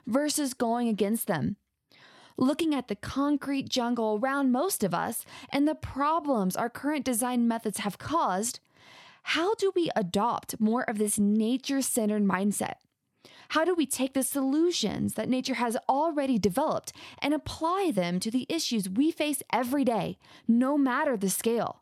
versus going against them. Looking at the concrete jungle around most of us and the problems our current design methods have caused, how do we adopt more of this nature centered mindset? How do we take the solutions that nature has already developed and apply them to the issues we face every day, no matter the scale?